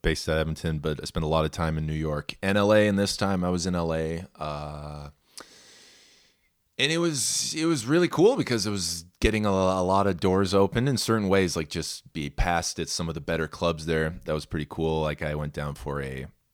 based at Edmonton, but I spent a lot of time in New York and LA. And this time I was in LA, uh, and it was it was really cool because it was getting a, a lot of doors open in certain ways like just be past at some of the better clubs there that was pretty cool like i went down for a